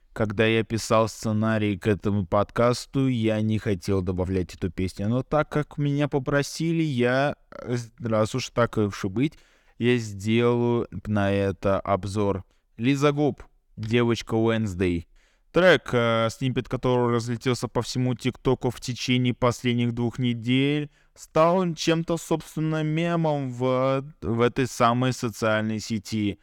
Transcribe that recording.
Когда я писал сценарий к этому подкасту, я не хотел добавлять эту песню. Но так как меня попросили, я, раз уж так и уж быть, я сделаю на это обзор. Лиза Губ, девочка Уэнсдэй. Трек, снипет которого разлетелся по всему ТикТоку в течение последних двух недель, стал чем-то, собственно, мемом в, в этой самой социальной сети.